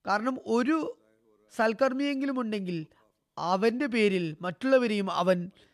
കാരണം ഒരു സൽക്കർമ്മിയെങ്കിലും ഉണ്ടെങ്കിൽ അവൻ്റെ പേരിൽ മറ്റുള്ളവരെയും അവൻ